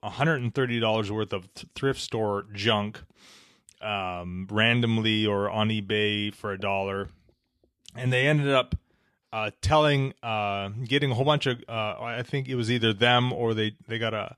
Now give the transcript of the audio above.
$130 worth of thrift store junk um, randomly or on ebay for a dollar and they ended up uh, telling, uh, getting a whole bunch of—I uh, think it was either them or they—they they got a,